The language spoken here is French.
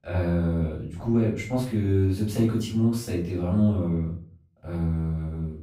Euh, du coup, ouais, je pense que The Psychotic Monks, ça a été vraiment euh, euh,